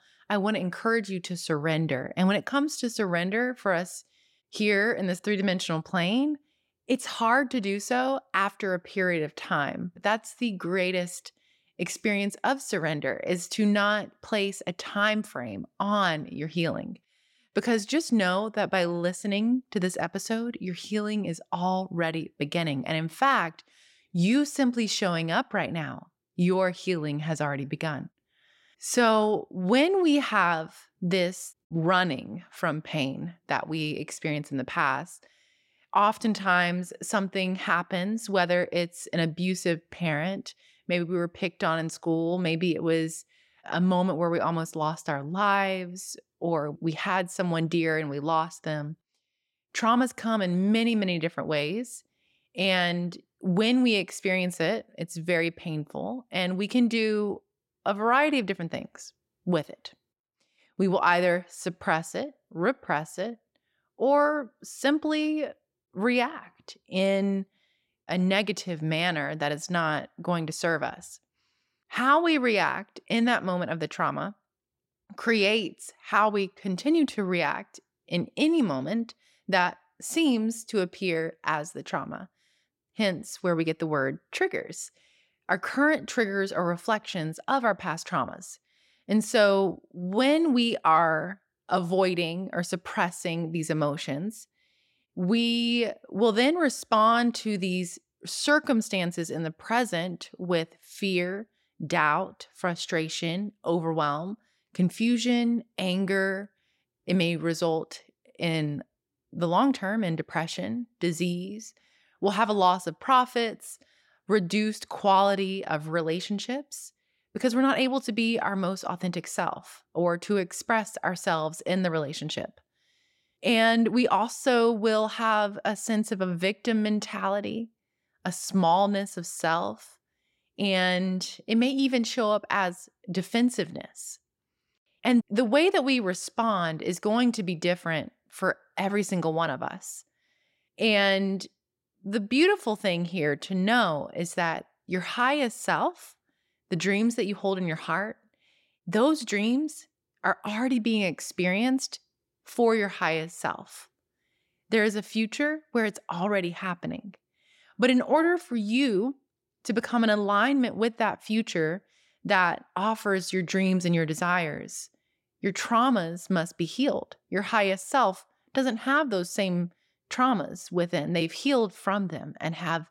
I want to encourage you to surrender. And when it comes to surrender for us here in this three-dimensional plane, it's hard to do so after a period of time. That's the greatest experience of surrender is to not place a time frame on your healing. Because just know that by listening to this episode, your healing is already beginning. And in fact, you simply showing up right now your healing has already begun so when we have this running from pain that we experience in the past oftentimes something happens whether it's an abusive parent maybe we were picked on in school maybe it was a moment where we almost lost our lives or we had someone dear and we lost them trauma's come in many many different ways and when we experience it, it's very painful, and we can do a variety of different things with it. We will either suppress it, repress it, or simply react in a negative manner that is not going to serve us. How we react in that moment of the trauma creates how we continue to react in any moment that seems to appear as the trauma. Hence, where we get the word triggers. Our current triggers are reflections of our past traumas. And so, when we are avoiding or suppressing these emotions, we will then respond to these circumstances in the present with fear, doubt, frustration, overwhelm, confusion, anger. It may result in the long term in depression, disease we'll have a loss of profits, reduced quality of relationships because we're not able to be our most authentic self or to express ourselves in the relationship. And we also will have a sense of a victim mentality, a smallness of self, and it may even show up as defensiveness. And the way that we respond is going to be different for every single one of us. And the beautiful thing here to know is that your highest self, the dreams that you hold in your heart, those dreams are already being experienced for your highest self. There is a future where it's already happening. But in order for you to become in alignment with that future that offers your dreams and your desires, your traumas must be healed. Your highest self doesn't have those same. Traumas within, they've healed from them and have